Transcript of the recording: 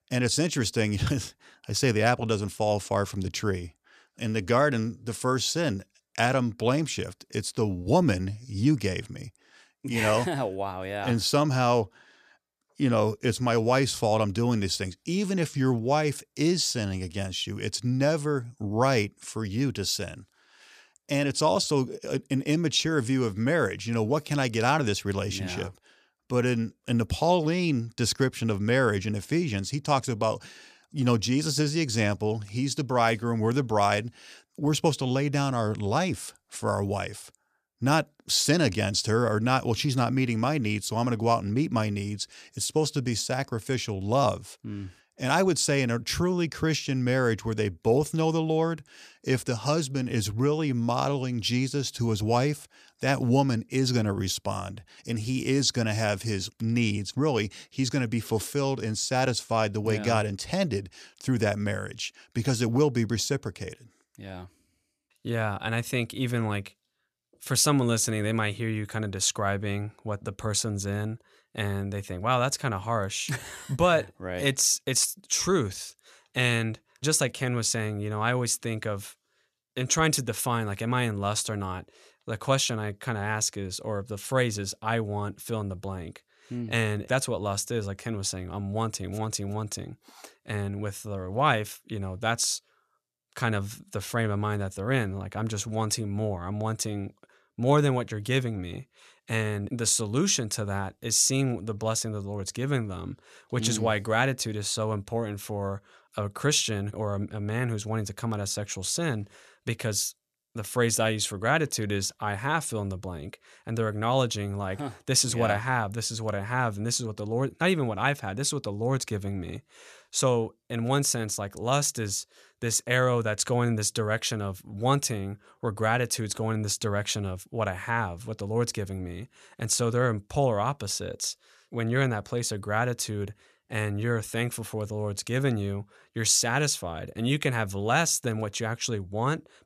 And it's interesting, you know, I say the apple doesn't fall far from the tree. In the garden, the first sin, Adam Blameshift, it's the woman you gave me, you know? wow, yeah. And somehow you know it's my wife's fault i'm doing these things even if your wife is sinning against you it's never right for you to sin and it's also an immature view of marriage you know what can i get out of this relationship yeah. but in in the pauline description of marriage in ephesians he talks about you know jesus is the example he's the bridegroom we're the bride we're supposed to lay down our life for our wife not sin against her or not, well, she's not meeting my needs, so I'm going to go out and meet my needs. It's supposed to be sacrificial love. Mm. And I would say, in a truly Christian marriage where they both know the Lord, if the husband is really modeling Jesus to his wife, that woman is going to respond and he is going to have his needs. Really, he's going to be fulfilled and satisfied the way yeah. God intended through that marriage because it will be reciprocated. Yeah. Yeah. And I think even like, for someone listening, they might hear you kind of describing what the person's in, and they think, "Wow, that's kind of harsh," but right. it's it's truth. And just like Ken was saying, you know, I always think of in trying to define, like, am I in lust or not? The question I kind of ask is, or the phrase is, "I want fill in the blank," mm. and that's what lust is. Like Ken was saying, I'm wanting, wanting, wanting. And with their wife, you know, that's kind of the frame of mind that they're in. Like, I'm just wanting more. I'm wanting. More than what you're giving me. And the solution to that is seeing the blessing that the Lord's giving them, which mm-hmm. is why gratitude is so important for a Christian or a, a man who's wanting to come out of sexual sin, because the phrase I use for gratitude is, I have filled in the blank. And they're acknowledging, like, huh. this is yeah. what I have, this is what I have, and this is what the Lord, not even what I've had, this is what the Lord's giving me so in one sense like lust is this arrow that's going in this direction of wanting where gratitude is going in this direction of what i have what the lord's giving me and so they're in polar opposites when you're in that place of gratitude and you're thankful for what the lord's given you you're satisfied and you can have less than what you actually want